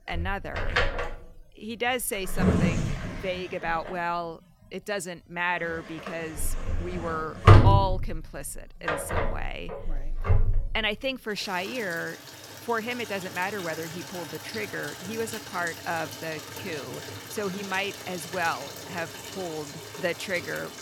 another he does say something vague about well it doesn't matter because we were all complicit in some way right and i think for shire for him, it doesn't matter whether he pulled the trigger. He was a part of the coup. So he might as well have pulled the trigger